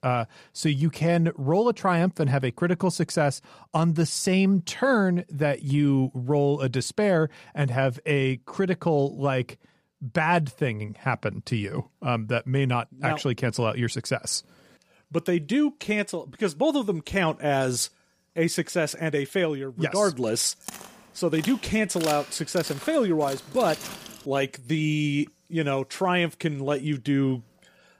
so, you can roll a triumph and have a critical success on the same turn that you roll a despair and have a critical, like, bad thing happen to you um, that may not no. actually cancel out your success. But they do cancel because both of them count as a success and a failure regardless. Yes. So they do cancel out success and failure wise, but like the you know, Triumph can let you do